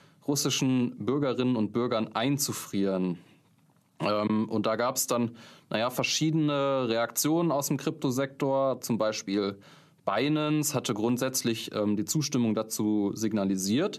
russischen Bürgerinnen und Bürgern einzufrieren. Und da gab es dann, naja, verschiedene Reaktionen aus dem Kryptosektor, zum Beispiel Binance hatte grundsätzlich die Zustimmung dazu signalisiert